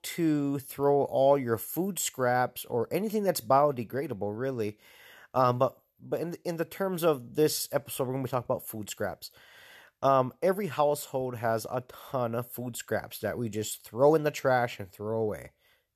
to throw all your food scraps or anything that's biodegradable really um, but, but in, the, in the terms of this episode, we're going to talk about food scraps. Um, every household has a ton of food scraps that we just throw in the trash and throw away,